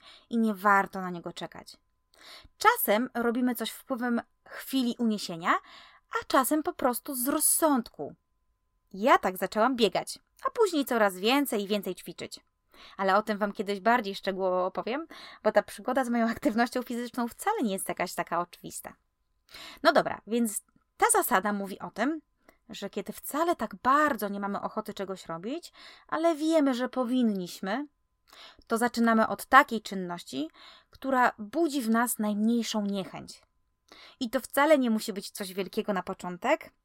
i nie warto na niego czekać. Czasem robimy coś wpływem chwili uniesienia, a czasem po prostu z rozsądku. Ja tak zaczęłam biegać, a później coraz więcej i więcej ćwiczyć. Ale o tym wam kiedyś bardziej szczegółowo opowiem, bo ta przygoda z moją aktywnością fizyczną wcale nie jest jakaś taka oczywista. No dobra, więc ta zasada mówi o tym, że kiedy wcale tak bardzo nie mamy ochoty czegoś robić, ale wiemy, że powinniśmy, to zaczynamy od takiej czynności, która budzi w nas najmniejszą niechęć. I to wcale nie musi być coś wielkiego na początek